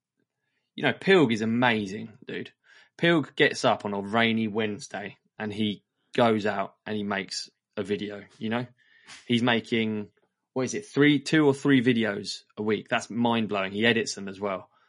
you know, Pilg is amazing, dude. Pilg gets up on a rainy Wednesday and he goes out and he makes a video you know he's making what is it 3 2 or 3 videos a week that's mind blowing he edits them as well